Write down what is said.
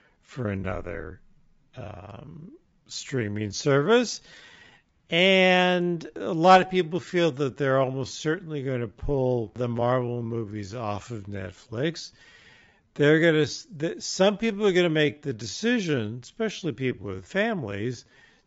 for another um, streaming service and a lot of people feel that they're almost certainly going to pull the marvel movies off of netflix they're going to, some people are going to make the decision especially people with families